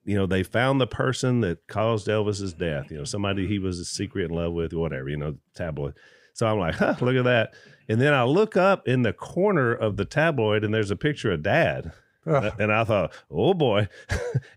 you know they found the person that caused Elvis's death. You know, somebody he was a secret in love with, whatever. You know, tabloid. So I'm like, huh, look at that. And then I look up in the corner of the tabloid, and there's a picture of Dad. Uh, and I thought, oh boy.